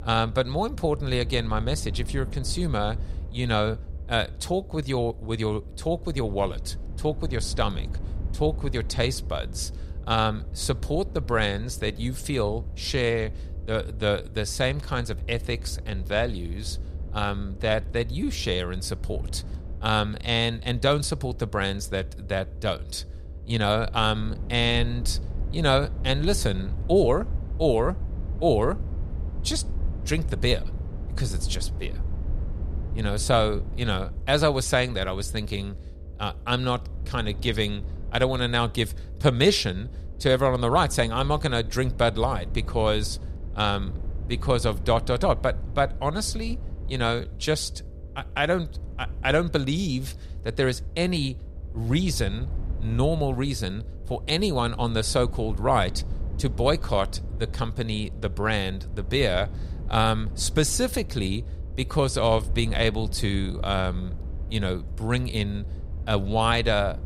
but more importantly, again, my message if you're a consumer, you know, uh, talk, with your, with your, talk with your wallet talk with your stomach, talk with your taste buds, um, support the brands that you feel share the, the, the same kinds of ethics and values um, that that you share and support um, and and don't support the brands that that don't, you know um, and you know and listen or or or just drink the beer because it's just beer. you know so you know, as I was saying that I was thinking, uh, I'm not kind of giving. I don't want to now give permission to everyone on the right saying I'm not going to drink Bud Light because um, because of dot dot dot. But but honestly, you know, just I, I don't I, I don't believe that there is any reason, normal reason, for anyone on the so-called right to boycott the company, the brand, the beer, um, specifically because of being able to um, you know bring in a wider